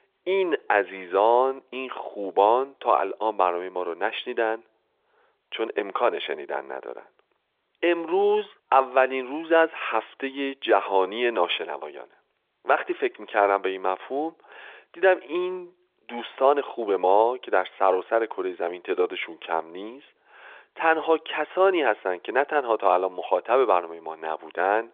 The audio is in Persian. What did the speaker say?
این عزیزان این خوبان تا الان برنامه ما رو نشنیدن چون امکان شنیدن ندارن امروز اولین روز از هفته جهانی ناشنوایانه وقتی فکر میکردم به این مفهوم دیدم این دوستان خوب ما که در سراسر سر, سر کره زمین تعدادشون کم نیست تنها کسانی هستند که نه تنها تا الان مخاطب برنامه ما نبودن